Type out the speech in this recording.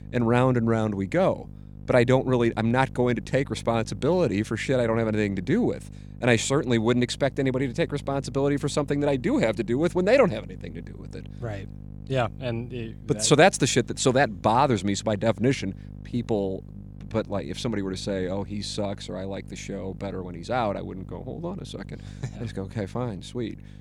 and round and round we go. But I don't really I'm not going to take responsibility for shit I don't have anything to do with. And I certainly wouldn't expect anybody to take responsibility for something that I do have to do with when they don't have anything to do with it. Right. Yeah. And it, but that, so that's the shit that so that bothers me. So by definition, people but like if somebody were to say, Oh, he sucks or I like the show better when he's out, I wouldn't go, Hold on a second. Yeah. I just go, Okay, fine, sweet.